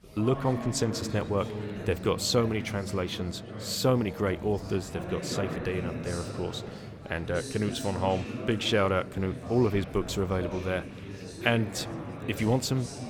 Look on Consensus Network. They've got so many translations, so many great authors. They've got Safer Dana up there, of course. And uh, Knuts von Holm, big shout out, Knut. All of his books are available there. And if you want some